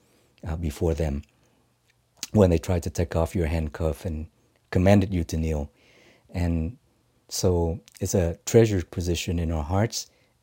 uh, before them when they tried to take off your handcuff and commanded you to kneel. And so it's a treasured position in our hearts